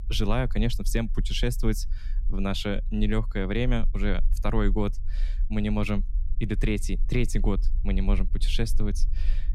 желаю, конечно, всем путешествовать в наше нелегкое время. Уже второй год мы не можем. И до третий, третий год мы не можем путешествовать.